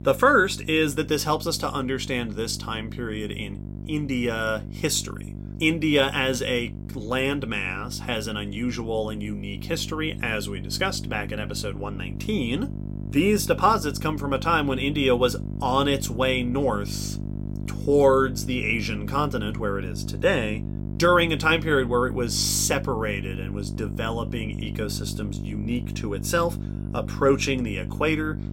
the first is that this helps us to understand this time period in india history india as a landmass has an unusual and unique history as we discussed back in episode 119 these deposits come from a time when India was on its way north towards the Asian continent, where it is today, during a time period where it was separated and was developing ecosystems unique to itself, approaching the equator.